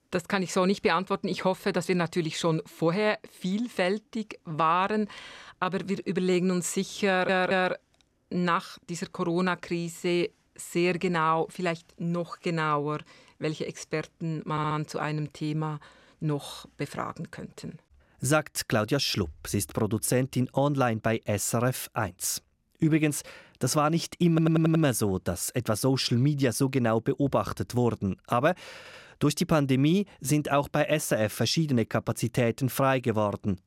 Das kann ich so nicht beantworten. Ich hoffe, dass wir natürlich schon vorher vielfältig waren, aber wir überlegen uns sicher nach dieser Corona-Krise sehr genau, vielleicht noch genauer, welche Experten man zu einem Thema noch befragen könnte. Sagt Claudia Schlupp, sie ist Produzentin Online bei SRF1. Übrigens, das war nicht immer so, dass etwa Social Media so genau beobachtet wurden, aber durch die Pandemie sind auch bei SRF verschiedene Kapazitäten frei geworden,